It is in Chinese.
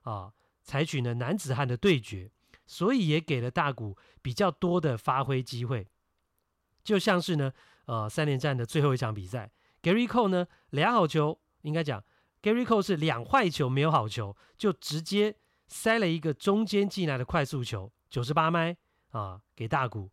啊，采取了男子汉的对决，所以也给了大谷比较多的发挥机会。就像是呢，呃、啊，三连战的最后一场比赛，Gary Cole 呢两好球，应该讲 Gary Cole 是两坏球没有好球，就直接塞了一个中间进来的快速球，九十八迈啊，给大谷